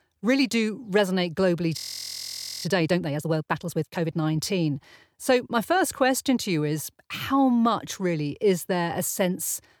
Really do resonate globally today, don't they, as the world battles with COVID 19? So, my first question to you is how much, really, is there a sense